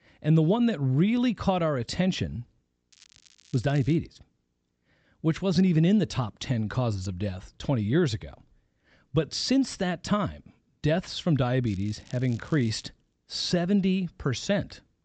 And the one that really caught our attention was diabetes, which wasn't even in the top 10 causes of death 20 years ago. But since that time, deaths from diabetes have increased